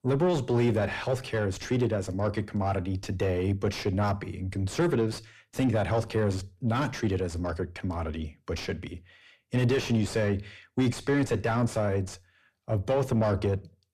liberals believe that healthcare is treated as a market commodity today, but should not be. And conservatives think that healthcare is not treated as a market commodity, but should be. In addition, you say we experience the downsides of both the market